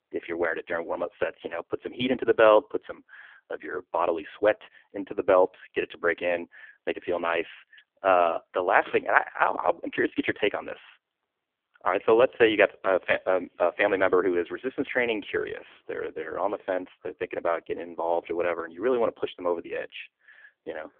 If you're wearing it during warm-up sets, you know, put some heat into the belt, put some of your bodily sweat into the belt, get it to break in, make it feel nice. Uh, the last thing, and I, I'm curious to get your take on this. All right, so let's say you got a, fa- um, a family member who is resistance training curious. They're they're on the fence. They're thinking about getting involved or whatever, and you really want to push them over the edge. You know,